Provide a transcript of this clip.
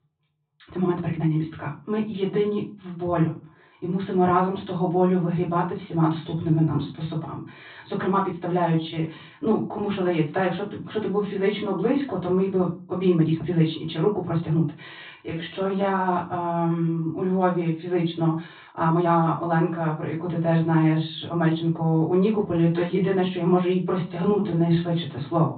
це момент перекидання містка. Ми єдині в болю і мусимо разом з того болю вигрібати всіма доступними нам способами, зокрема підставляючи, ну кому що дається, та? Якщо, ти, якщо ти був фізично близько, то ми би обійми дійсно фізичні чи руку простягнути. Якщо я ем, у Львові фізично, а моя Оленка, про яку ти теж знаєш, Омельченко у Нікополі, то єдине, що я можу їй простягнути, найшвидше це слово.